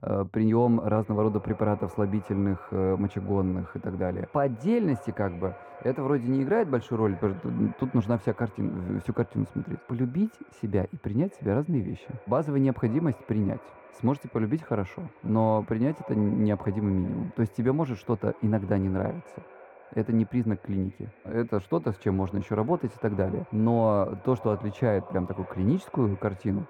прием разного рода препаратов слабительных, э, мочегонных и так далее. По отдельности, как бы, это вроде не играет большую роль, потому что тут нужна всякая всю картину смотреть полюбить себя и принять в себя разные вещи базовая необходимость принять сможете полюбить хорошо но принять это необходимый минимум то есть тебе может что-то иногда не нравиться. это не признак клиники это что-то с чем можно еще работать и так далее но то что отличает прям такую клиническую картину